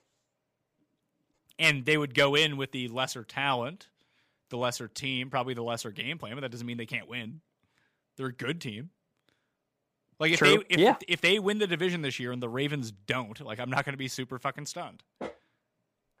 And they would go in with the lesser talent, the lesser team, probably the lesser game plan, but that doesn't mean they can't win. They're a good team. Like if True. they, if, yeah. if they win the division this year and the Ravens don't like, I'm not going to be super fucking stunned.